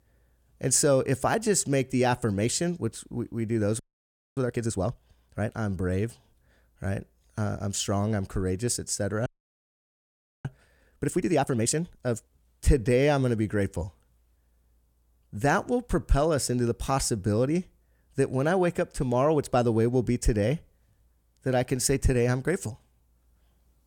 and so if i just make the affirmation which we, we do those with our kids as well right i'm brave right uh, i'm strong i'm courageous etc but if we do the affirmation of today i'm going to be grateful that will propel us into the possibility that when I wake up tomorrow, which by the way will be today, that I can say today I'm grateful.